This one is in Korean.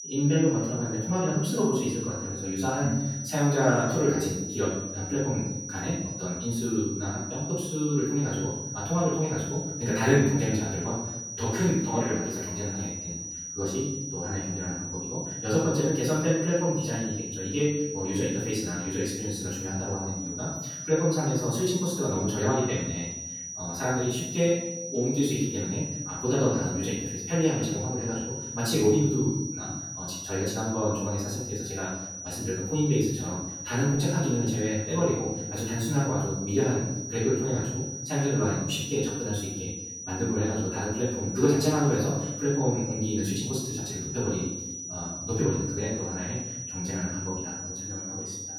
인벨롭먼트라고 하는데 통합이나 흡수로 볼수 있을 것 같아요. 그래서 유사한 음. 사용자 풀을 가진 기업 어, 플랫폼 간의 어떤 인수나 합병, 흡수를 통해 가지고 아 통합을 통해 가지고 그러니까 다른 경쟁자들과 더큰 덩어리를 만들어서 경쟁을 하게 되는 그것이 또 하나의 경쟁하는 방법이고, 여섯 번째는 개선된 플랫폼 디자인이 되겠죠. 이게 뭐 유저 인터페이스나 유저 익스피리언스가 중요하다고 하는 이유가 플랫폼상에서 스위칭 코스트가 너무 저렴하기 때문에, 어 사람들이 쉽게 옮길 수 있기 때문에, 아, 보다 더 나은 유저 인터페이스, 편리함을 제공함으로 해가지고, 마치 로빈 후드나 어~ 지, 저희가 지난번 조강의 사 센트에서 제가 말씀드렸던 코인 베이스처럼 다른 복잡한 기능을 제외해 빼버리고 아주 단순하고 아주 미려한 그래픽을 통해 가지고 사용자들로 하여금 쉽게 접근할 수 있게 만듦으로 해 가지고 다른 플랫폼 그거 자체만으로 해서 플랫폼 옮기는 스위칭 코스트 자체를 높여버리, 어, 높여버리는 그게 또 하나의 경쟁하는 방법이다라고 설명을 하고 있습니다.